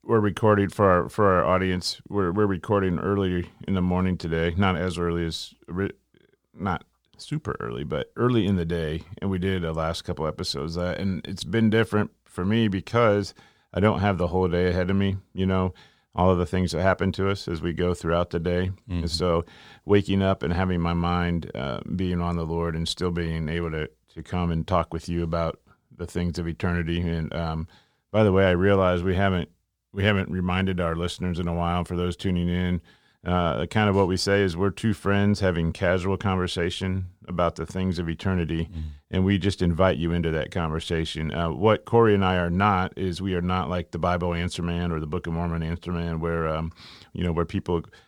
we're recording for our for our audience. We're, we're recording early in the morning today, not as early as re- not super early, but early in the day. And we did a last couple episodes that, uh, and it's been different. For me, because I don't have the whole day ahead of me, you know all of the things that happen to us as we go throughout the day mm-hmm. and so waking up and having my mind uh, being on the Lord and still being able to to come and talk with you about the things of eternity and um, by the way, I realize we haven't we haven't reminded our listeners in a while for those tuning in. Uh, kind of what we say is we're two friends having casual conversation about the things of eternity. Mm-hmm. And we just invite you into that conversation. Uh, what Corey and I are not is we are not like the Bible Answer Man or the Book of Mormon Answer Man, where um, you know where people